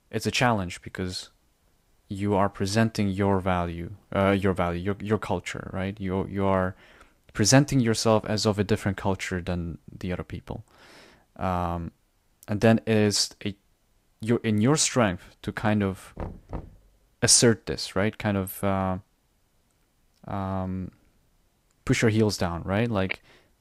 it's a challenge because you are presenting your value, uh, your value, your your culture, right. You you are presenting yourself as of a different culture than the other people um, and then it is a you're in your strength to kind of assert this right kind of uh, um push your heels down right like